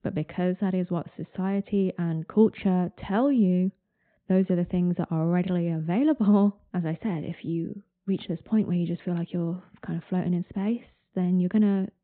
But because that is what society and culture tell you, those are the things that are readily available. As I said, if you reach this point where you just feel like you're kind of floating in space, then you're going to